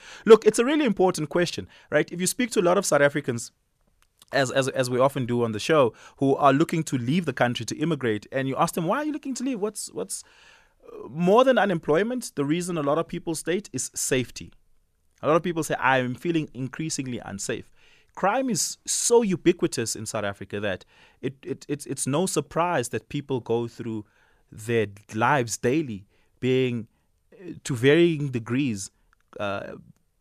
look it's a really important question right if you speak to a lot of South Africans as, as as we often do on the show who are looking to leave the country to immigrate and you ask them why are you looking to leave what's what's more than unemployment the reason a lot of people state is safety a lot of people say I am feeling increasingly unsafe Crime is so ubiquitous in South Africa that it, it, it's, it's no surprise that people go through their lives daily, being to varying degrees uh,